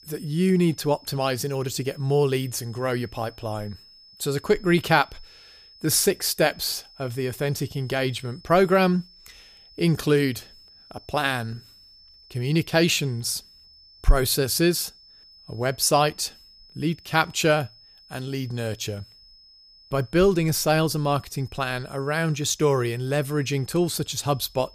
that you need to optimize in order to get more leads and grow your pipeline so as a quick recap the six steps of the authentic engagement program include a plan communications processes a website lead capture and lead nurture by building a sales and marketing plan around your story and leveraging tools such as HubSpot